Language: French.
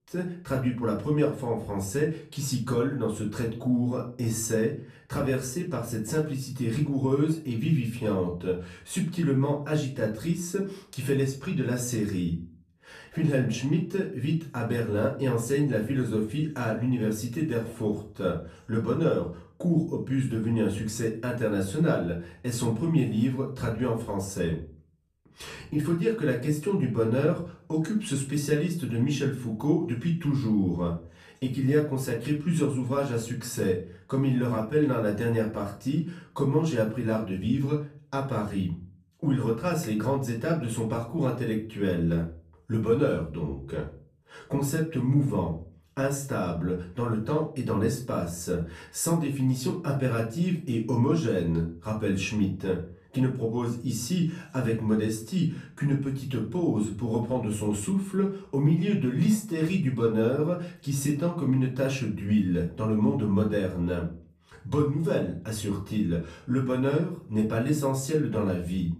traduit pour la première fois en français, qui s'y colle dans ce trait de court essai, traversé par cette simplicité rigoureuse et vivifiante, subtilement agitatrice qui fait l'esprit de la série. Wilhelm Schmidt vit à Berlin et enseigne la philosophie à l'Université d'Erfurt. Le bonheur, court opus devenu un succès international, est son premier livre traduit en français. Il faut dire que la question du bonheur occupe ce spécialiste de Michel Foucault depuis toujours, et qu'il y a consacré plusieurs ouvrages à succès, comme il le rappelle dans la dernière partie Comment j'ai appris l'art de vivre à Paris, où il retrace les grandes étapes de son parcours intellectuel. Le bonheur donc. Concept mouvant, instable dans le temps et dans l'espace, sans définition impérative et homogène, rappelle Schmitt, qui ne propose ici, avec modestie, qu'une petite pause pour reprendre son souffle au milieu de l'hystérie du bonheur qui s'étend comme une tache d'huile dans le monde moderne. Bonne nouvelle, assure-t-il, le bonheur n'est pas l'essentiel dans la vie.